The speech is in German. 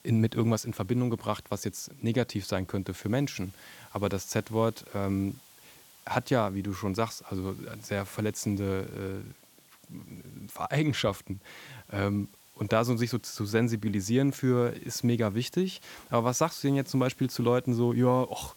in, mit irgendwas in Verbindung gebracht, was jetzt negativ sein könnte für Menschen. Aber das Z-Wort, ähm, hat ja, wie du schon sagst, also sehr verletzende äh, Eigenschaften. Ähm, und da so sich so zu sensibilisieren für, ist mega wichtig. Aber was sagst du denn jetzt zum Beispiel zu Leuten so, ja, ach,